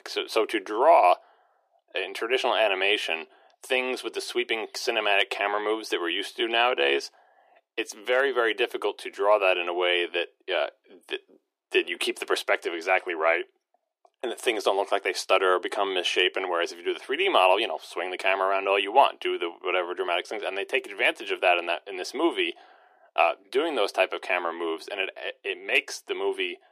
So, so, to draw in traditional animation, things with the sweeping cinematic camera moves that we're used to do nowadays, it's very very difficult to draw that in a way that uh, that that you keep the perspective exactly right. And that things don't look like they stutter or become misshapen. Whereas if you do the three D model, you know, swing the camera around all you want, do the whatever dramatic things, and they take advantage of that in that in this movie, uh, doing those type of camera moves, and it it makes the